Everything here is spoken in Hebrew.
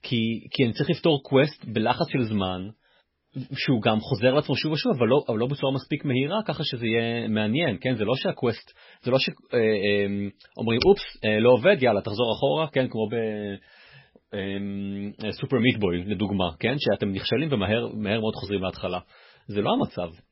כי, כי אני צריך לפתור קווסט בלחץ של זמן, שהוא גם חוזר לעצמו שוב ושוב, אבל לא, אבל לא בצורה מספיק מהירה, ככה שזה יהיה מעניין, כן? זה לא שהקווסט, זה לא שאומרים אופס, לא עובד, יאללה, תחזור אחורה, כן? כמו בסופר מיטבוי, לדוגמה, כן? שאתם נכשלים ומהר מאוד חוזרים להתחלה. זה לא המצב,